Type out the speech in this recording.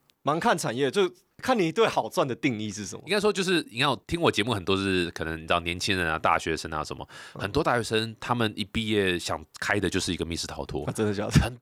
蛮看产业，就。看你对好赚的定义是什么？应该说就是，你要听我节目，很多是可能你知道年轻人啊、大学生啊什么，嗯、很多大学生他们一毕业想开的就是一个密室逃脱、啊，真的假的？很